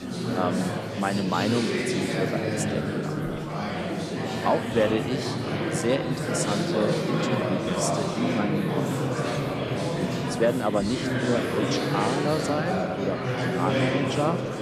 ähm, meine Meinung bzw. ein Statement abgeben. Auch werde ich äh, sehr interessante Interviewgäste in meinen Podcast einladen. Es werden aber nicht nur HRler sein oder Personalmanager,